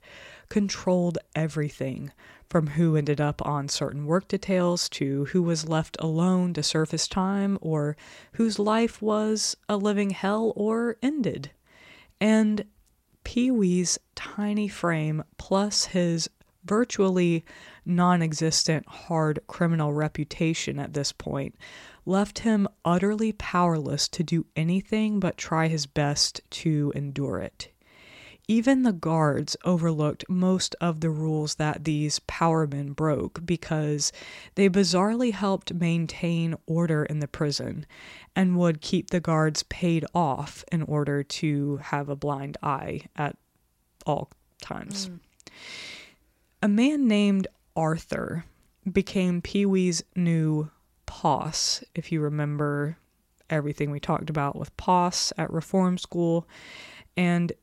controlled everything from who ended up on certain work details to who was left alone to surface time or whose life was a living hell or ended. And Pee Wee's tiny frame, plus his virtually non existent hard criminal reputation at this point left him utterly powerless to do anything but try his best to endure it even the guards overlooked most of the rules that these power men broke because they bizarrely helped maintain order in the prison and would keep the guards paid off in order to have a blind eye at all times mm. a man named arthur became pee wee's new Posse, if you remember everything we talked about with Posse at reform school, and